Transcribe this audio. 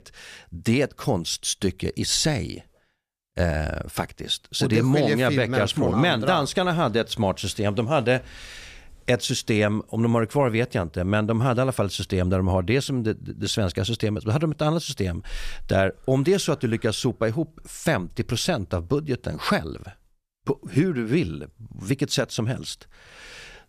det är ett konststycke i sig eh, faktiskt. Så det, det är många bäckar små. Men andra. danskarna hade ett smart system. De hade ett system, om de har det kvar vet jag inte. Men de hade i alla fall ett system där de har det som det, det svenska systemet. Då hade de ett annat system där om det är så att du lyckas sopa ihop 50% av budgeten själv hur du vill, vilket sätt som helst.